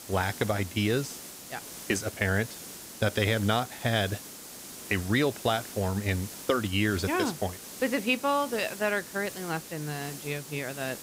lack of ideas yeah. is apparent that they have not had a real platform in 30 years at yeah. this point but the people that, that are currently left in the gop are that